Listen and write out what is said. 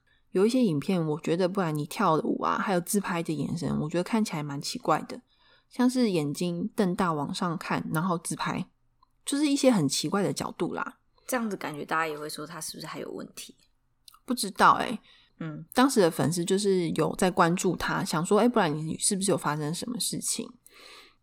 有一些影片，我觉得不然你跳的舞啊，还有自拍的眼神，我觉得看起来蛮奇怪的，像是眼睛瞪大往上看，然后自拍，就是一些很奇怪的角度啦。这样子感觉大家也会说他是不是还有问题？不知道哎、欸，嗯，当时的粉丝就是有在关注他，想说哎，不然你是不是有发生什么事情